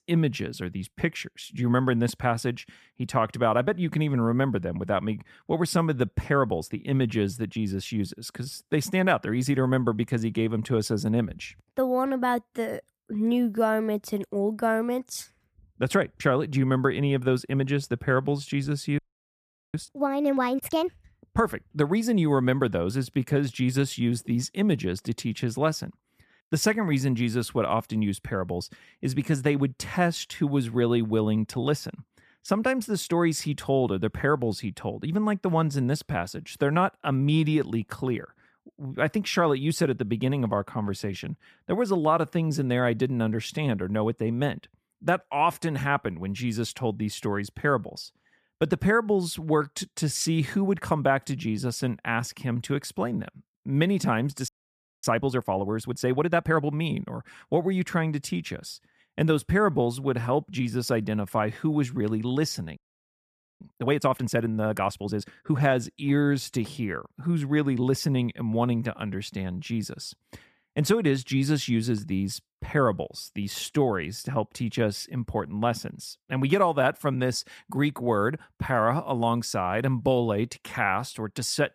images or these pictures. Do you remember in this passage, he talked about, I bet you can even remember them without me. What were some of the parables, the images that Jesus uses? Because they stand out. They're easy to remember because he gave them to us as an image. The one about the new garments and old garments. That's right. Charlotte, do you remember any of those images, the parables Jesus used? Wine and wineskin. Perfect. The reason you remember those is because Jesus used these images to teach his lesson. The second reason Jesus would often use parables is because they would test who was really willing to listen. Sometimes the stories he told or the parables he told, even like the ones in this passage, they're not immediately clear. I think, Charlotte, you said at the beginning of our conversation, there was a lot of things in there I didn't understand or know what they meant. That often happened when Jesus told these stories parables. But the parables worked to see who would come back to Jesus and ask him to explain them. Many times, disciples or followers would say, What did that parable mean? Or, What were you trying to teach us? And those parables would help Jesus identify who was really listening. The way it's often said in the Gospels is, Who has ears to hear? Who's really listening and wanting to understand Jesus? And so it is, Jesus uses these parables. Parables, these stories to help teach us important lessons. And we get all that from this Greek word, para, alongside, and bole, to cast or to set